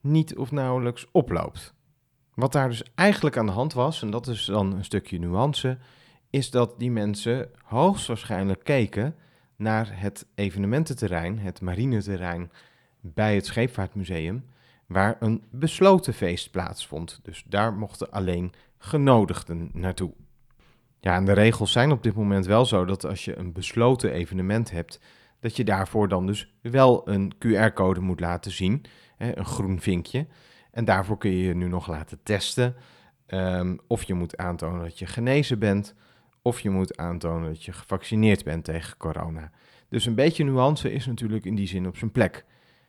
niet of nauwelijks oploopt. Wat daar dus eigenlijk aan de hand was, en dat is dan een stukje nuance, is dat die mensen hoogstwaarschijnlijk keken naar het evenemententerrein, het marineterrein bij het scheepvaartmuseum, waar een besloten feest plaatsvond. Dus daar mochten alleen genodigden naartoe. Ja, en de regels zijn op dit moment wel zo dat als je een besloten evenement hebt... dat je daarvoor dan dus wel een QR-code moet laten zien, hè, een groen vinkje. En daarvoor kun je je nu nog laten testen. Um, of je moet aantonen dat je genezen bent... of je moet aantonen dat je gevaccineerd bent tegen corona. Dus een beetje nuance is natuurlijk in die zin op zijn plek.